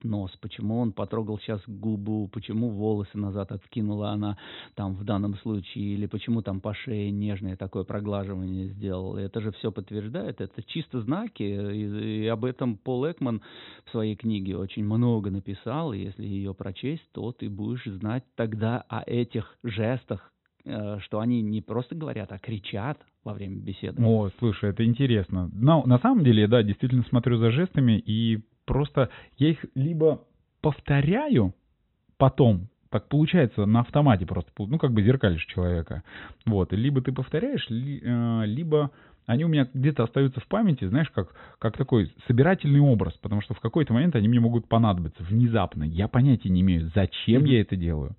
нос, почему он потрогал сейчас губу, почему волосы назад откинула она там в данном случае, или почему там по шее нежное такое проглаживание сделал. Это же все подтверждает, это чисто знаки, и, и об этом Пол Экман в своей книге очень много написал, если ее прочесть, то ты будешь знать тогда о этих жестах, что они не просто говорят, а кричат во время беседы. О, слушай, это интересно. Но на самом деле, да, действительно смотрю за жестами, и просто я их либо Повторяю, потом так получается на автомате просто, ну, как бы зеркалишь человека. Вот, либо ты повторяешь, либо они у меня где-то остаются в памяти, знаешь, как, как такой собирательный образ, потому что в какой-то момент они мне могут понадобиться внезапно. Я понятия не имею, зачем я это делаю.